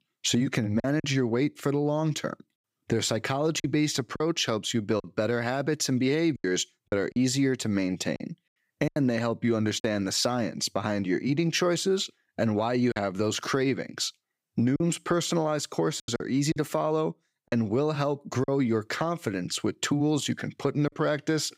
so you can manage your weight for the long term. Their psychology based approach helps you build better habits and behaviors that are easier to maintain. And they help you understand the science behind your eating choices and why you have those cravings. Noom's personalized courses are easy to follow and will help grow your confidence with tools you can put into practice